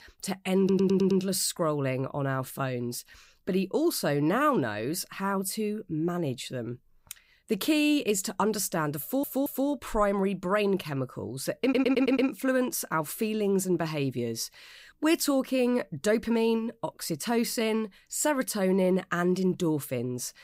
to endless scrolling on our phones. But he also now knows how to manage them. The key is to understand the four primary brain chemicals that influence our feelings and behaviours. We're talking dopamine, oxytocin, serotonin and endorphins.